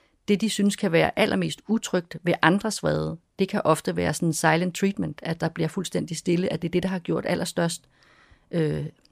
Det, de synes kan være allermest utrygt ved andres vrede, det kan ofte være sådan en silent treatment, at der bliver fuldstændig stille, at det er det, der har gjort allerstørst